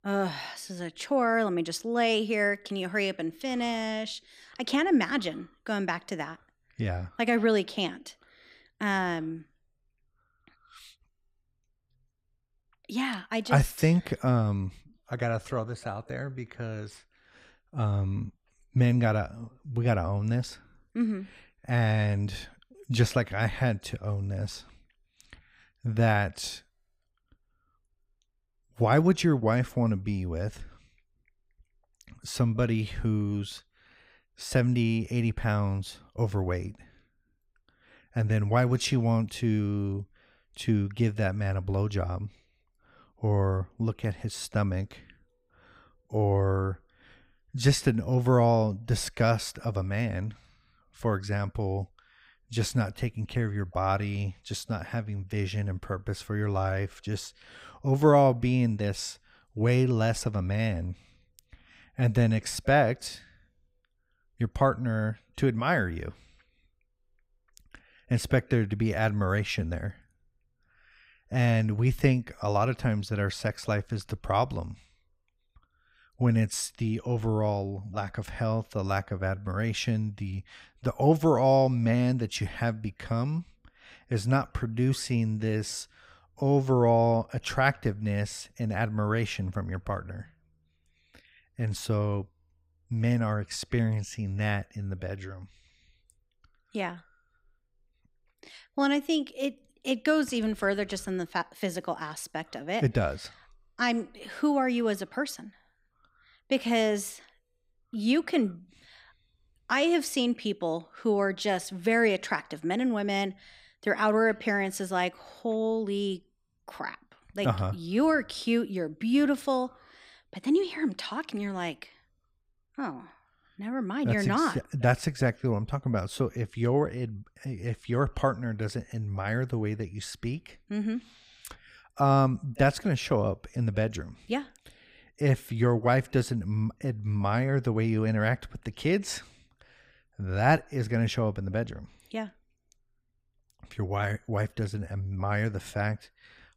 oh, this is a chore, let me just lay here. Can you hurry up and finish? I can't imagine going back to that, yeah, like I really can't um yeah, I just I think um, I gotta throw this out there because, um. Men got to, we got to own this mm-hmm. and just like I had to own this, that why would your wife want to be with somebody who's 70, 80 pounds overweight? And then why would she want to, to give that man a blow job or look at his stomach or. Just an overall disgust of a man, for example, just not taking care of your body, just not having vision and purpose for your life, just overall being this way less of a man, and then expect your partner to admire you. Expect there to be admiration there. And we think a lot of times that our sex life is the problem. When it's the overall lack of health, the lack of admiration, the the overall man that you have become, is not producing this overall attractiveness and admiration from your partner, and so men are experiencing that in the bedroom. Yeah. Well, and I think it it goes even further, just in the fa- physical aspect of it. It does. I'm. Who are you as a person? Because you can, I have seen people who are just very attractive men and women. Their outer appearance is like, holy crap! Like uh-huh. you're cute, you're beautiful, but then you hear them talk, and you're like, oh, never mind, that's you're exa- not. That's exactly what I'm talking about. So if your if your partner doesn't admire the way that you speak, mm-hmm. um, that's going to show up in the bedroom. Yeah. If your wife doesn't m- admire the way you interact with the kids, that is going to show up in the bedroom. Yeah. If your wi- wife doesn't admire the fact